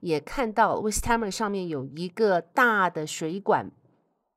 也看到 Westheimer 上面有一个大的水管。